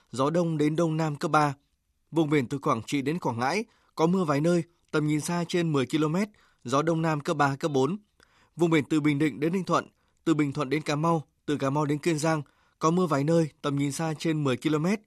gió đông đến đông nam cấp 3. Vùng biển từ Quảng Trị đến Quảng Ngãi có mưa vài nơi, tầm nhìn xa trên 10 km, gió đông nam cấp 3 cấp 4. Vùng biển từ Bình Định đến Ninh Thuận, từ Bình Thuận đến Cà Mau, từ Cà Mau đến Kiên Giang có mưa vài nơi, tầm nhìn xa trên 10 km,